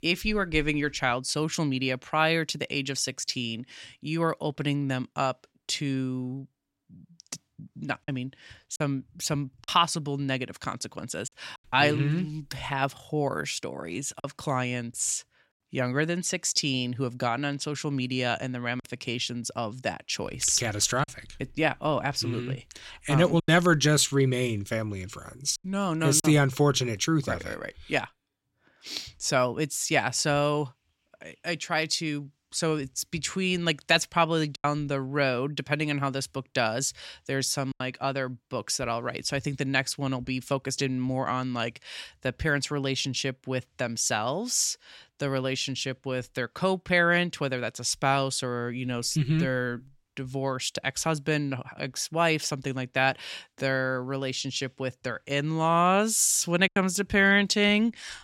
if you are giving your child social media prior to the age of 16, you are opening them up to, not, I mean, some some possible negative consequences. Mm-hmm. I have horror stories of clients. Younger than 16, who have gotten on social media and the ramifications of that choice. Catastrophic. It, yeah. Oh, absolutely. Mm-hmm. And um, it will never just remain family and friends. No, no. It's no. the unfortunate truth right, of right, it. Right, right. Yeah. So it's, yeah. So I, I try to. So it's between, like, that's probably down the road, depending on how this book does. There's some, like, other books that I'll write. So I think the next one will be focused in more on, like, the parents' relationship with themselves, the relationship with their co parent, whether that's a spouse or, you know, mm-hmm. their. Divorced ex husband, ex wife, something like that. Their relationship with their in laws when it comes to parenting,